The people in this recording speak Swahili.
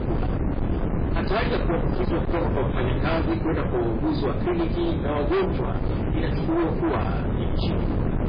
hatari ya kuambukizwa kutoka kwa mfanyakazi kwenda kwa wauguzi wa kliniki na wagonjwa inachukuliwa kuwa ni ya chini